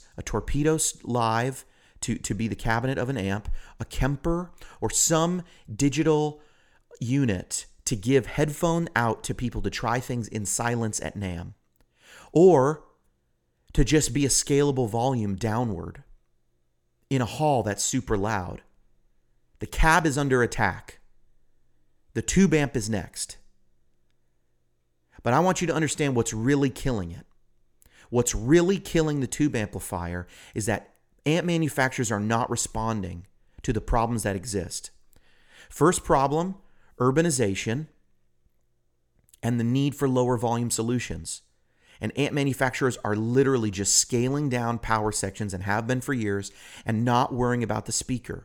a torpedo live to, to be the cabinet of an amp, a kemper, or some digital unit to give headphone out to people to try things in silence at NAM, or to just be a scalable volume downward in a hall that's super loud. The cab is under attack. The tube amp is next. But I want you to understand what's really killing it. What's really killing the tube amplifier is that amp manufacturers are not responding to the problems that exist. First problem urbanization and the need for lower volume solutions. And amp manufacturers are literally just scaling down power sections and have been for years and not worrying about the speaker.